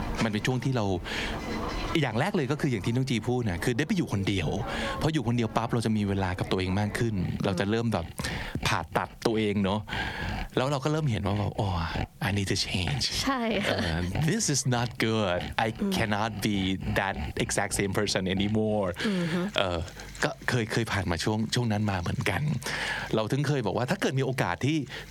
มันเป็นช่วงที่เราอย่างแรกเลยก็คืออย่างที่น้องจีพูดนะ่คือได้ไปอยู่คนเดียวพออยู่คนเดียวปั๊บเราจะมีเวลากับตัวเองมากขึ้นเราจะเริ่มแบบผ่าตัดตัวเองเนาะแล้วเราก็เริ่มเห็นว่าโอ้ I need to change ใช่ This is not good I cannot be that exact same person anymore เอก็เคยเคยผ่านมาช่วงช่วงนั้นมาเหมือนกันเราถึงเคยบอกว่าถ้าเกิดมีโอกาสที